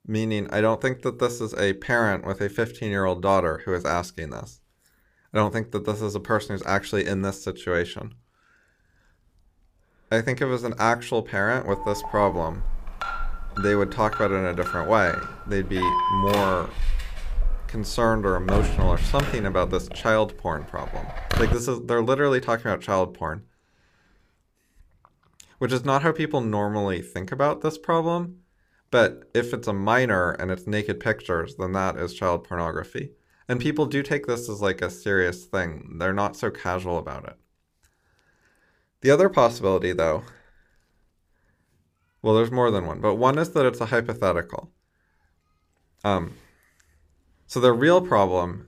meaning, I don't think that this is a parent with a 15 year old daughter who is asking this. I don't think that this is a person who's actually in this situation. I think if it was an actual parent with this problem, they would talk about it in a different way. They'd be more concerned or emotional or something about this child porn problem. Like, this is, they're literally talking about child porn, which is not how people normally think about this problem. But if it's a minor and it's naked pictures, then that is child pornography. And people do take this as like a serious thing, they're not so casual about it. The other possibility, though, well, there's more than one, but one is that it's a hypothetical. Um, so, the real problem